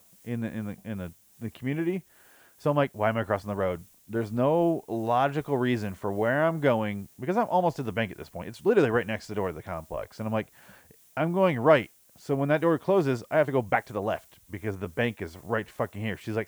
in the, in, the, in the community. So I'm like, why am I crossing the road? There's no logical reason for where I'm going because I'm almost at the bank at this point. It's literally right next to the door of the complex and I'm like I'm going right. So when that door closes I have to go back to the left because the bank is right fucking here. She's